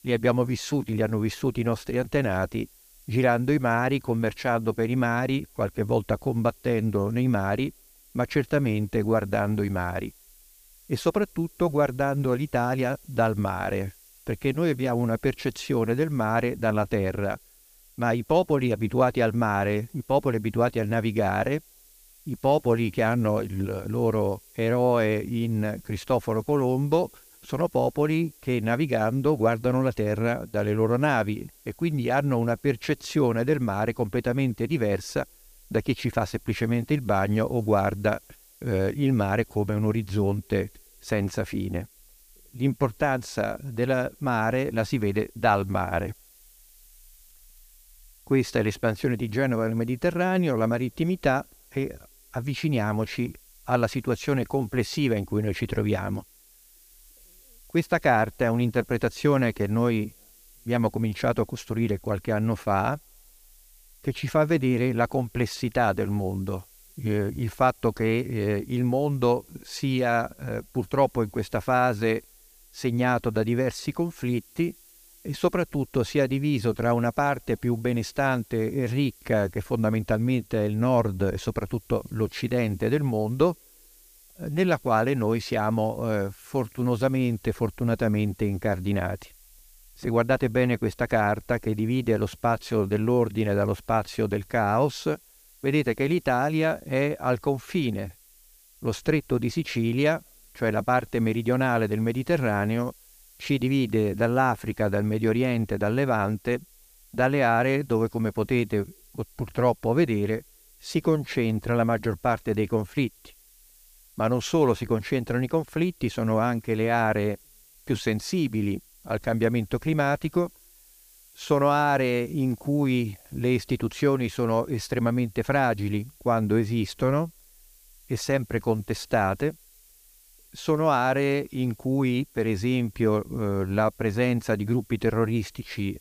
li abbiamo vissuti, li hanno vissuti i nostri antenati, girando i mari, commerciando per i mari, qualche volta combattendo nei mari, ma certamente guardando i mari e soprattutto guardando l'Italia dal mare, perché noi abbiamo una percezione del mare dalla terra, ma i popoli abituati al mare, i popoli abituati a navigare, i popoli che hanno il loro eroe in Cristoforo Colombo, sono popoli che navigando guardano la terra dalle loro navi e quindi hanno una percezione del mare completamente diversa da chi ci fa semplicemente il bagno o guarda il mare come un orizzonte senza fine. L'importanza del mare la si vede dal mare. Questa è l'espansione di Genova nel Mediterraneo, la marittimità e avviciniamoci alla situazione complessiva in cui noi ci troviamo. Questa carta è un'interpretazione che noi abbiamo cominciato a costruire qualche anno fa, che ci fa vedere la complessità del mondo il fatto che il mondo sia purtroppo in questa fase segnato da diversi conflitti e soprattutto sia diviso tra una parte più benestante e ricca che fondamentalmente è il nord e soprattutto l'occidente del mondo nella quale noi siamo fortunatamente fortunatamente incardinati se guardate bene questa carta che divide lo spazio dell'ordine dallo spazio del caos Vedete che l'Italia è al confine. Lo stretto di Sicilia, cioè la parte meridionale del Mediterraneo, ci divide dall'Africa, dal Medio Oriente, dal Levante, dalle aree dove, come potete purtroppo vedere, si concentra la maggior parte dei conflitti. Ma non solo si concentrano i conflitti, sono anche le aree più sensibili al cambiamento climatico. Sono aree in cui le istituzioni sono estremamente fragili quando esistono e sempre contestate. Sono aree in cui, per esempio, eh, la presenza di gruppi terroristici